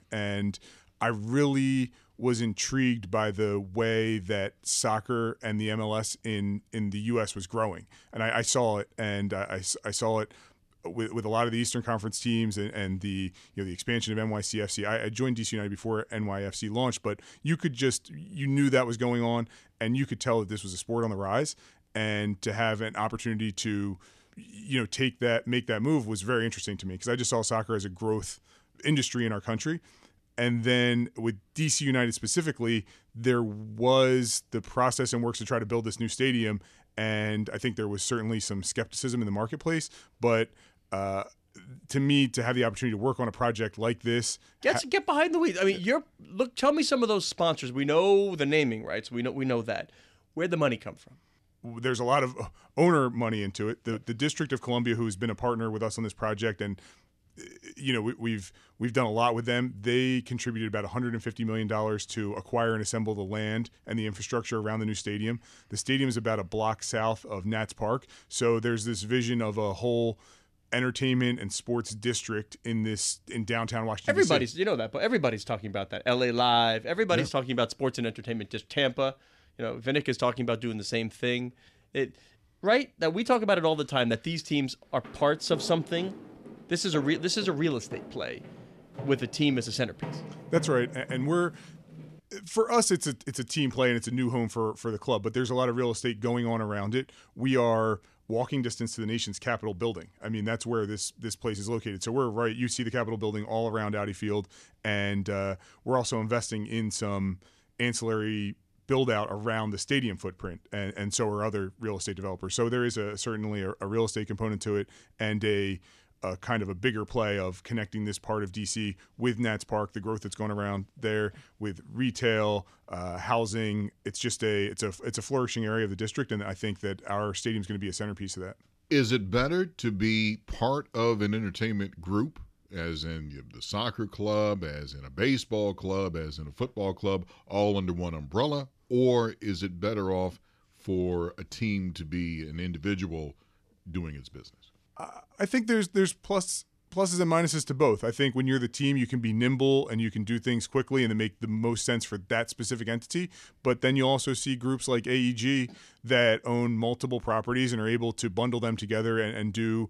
and I really was intrigued by the way that soccer and the MLS in, in the U.S. was growing. And I, I saw it, and I, I saw it with, with a lot of the Eastern Conference teams and, and the you know the expansion of NYCFC. I, I joined DC United before NYFC launched, but you could just, you knew that was going on, and you could tell that this was a sport on the rise, and to have an opportunity to, you know, take that make that move was very interesting to me because I just saw soccer as a growth industry in our country. And then with D C United specifically, there was the process and works to try to build this new stadium. And I think there was certainly some skepticism in the marketplace. But uh to me to have the opportunity to work on a project like this get ha- get behind the wheels. I mean you're look, tell me some of those sponsors. We know the naming, right? So we know we know that. Where'd the money come from? There's a lot of owner money into it. the The District of Columbia, who's been a partner with us on this project, and you know we, we've we've done a lot with them. They contributed about one hundred and fifty million dollars to acquire and assemble the land and the infrastructure around the new stadium. The stadium is about a block south of Nats Park. So there's this vision of a whole entertainment and sports district in this in downtown Washington. everybody's you know that, but everybody's talking about that. l a Live. Everybody's yeah. talking about sports and entertainment, just Tampa. You know, Vinick is talking about doing the same thing, it, right? That we talk about it all the time. That these teams are parts of something. This is a real. This is a real estate play with a team as a centerpiece. That's right. And we're for us, it's a it's a team play and it's a new home for for the club. But there's a lot of real estate going on around it. We are walking distance to the nation's Capitol building. I mean, that's where this this place is located. So we're right. You see the Capitol building all around Audi Field, and uh, we're also investing in some ancillary. Build out around the stadium footprint, and, and so are other real estate developers. So there is a certainly a, a real estate component to it, and a, a kind of a bigger play of connecting this part of DC with Nats Park, the growth that's going around there with retail, uh, housing. It's just a it's a it's a flourishing area of the district, and I think that our stadium is going to be a centerpiece of that. Is it better to be part of an entertainment group? As in the soccer club, as in a baseball club, as in a football club, all under one umbrella, or is it better off for a team to be an individual doing its business? I think there's there's plus, pluses and minuses to both. I think when you're the team, you can be nimble and you can do things quickly and they make the most sense for that specific entity. But then you also see groups like AEG that own multiple properties and are able to bundle them together and, and do